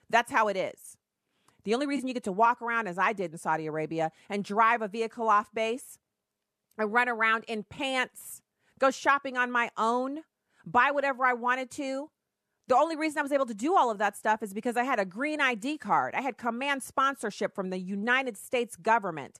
that's how it is the only reason you get to walk around as i did in saudi arabia and drive a vehicle off base i run around in pants go shopping on my own buy whatever i wanted to the only reason i was able to do all of that stuff is because i had a green id card i had command sponsorship from the united states government